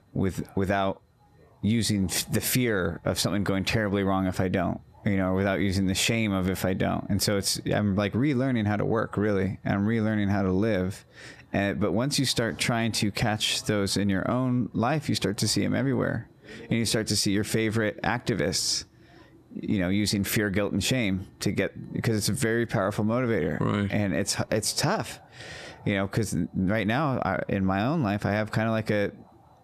with without using f- the fear of something going terribly wrong if i don't you know without using the shame of if i don't and so it's i'm like relearning how to work really i'm relearning how to live and but once you start trying to catch those in your own life you start to see them everywhere and you start to see your favorite activists you know using fear guilt and shame to get because it's a very powerful motivator right. and it's it's tough you know because right now I, in my own life i have kind of like a